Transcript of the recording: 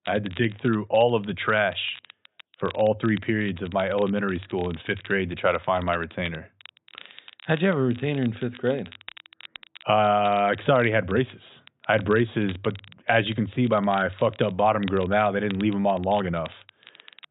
I had to dig through all of the trash for all three periods of my elementary school in fifth grade to try to find my retainer. How'd you have a retainer in fifth grade? Because uh, I already had braces. I had braces, but as you can see by my fucked up bottom grill now, they didn't leave them on long enough.